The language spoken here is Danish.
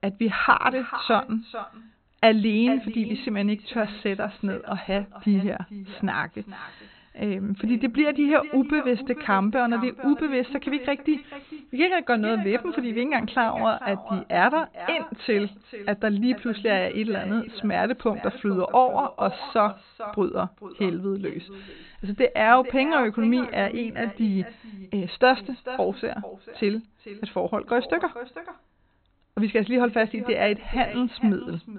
at vi har det sådan alene, fordi vi simpelthen ikke tør sætte os ned og have de her snakke fordi det bliver de her ubevidste kampe, og når det er ubevidst, så kan vi ikke rigtig, vi kan ikke gøre noget ved dem, fordi vi er ikke engang klar over, at de er der, indtil at der lige pludselig er et eller andet smertepunkt, der flyder over, og så bryder helvede løs. Altså det er jo, penge og økonomi er en af de øh, største årsager til, at forhold går i stykker. Og vi skal altså lige holde fast i, at det er et handelsmiddel,